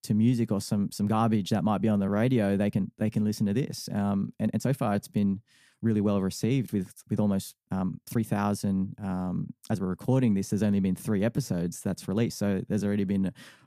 to music or some, some garbage that might be on the radio, they can, they can listen to this. Um, and, and so far it's been really well received with, with almost um, 3,000 um, as we're recording this, there's only been three episodes that's released. So there's already been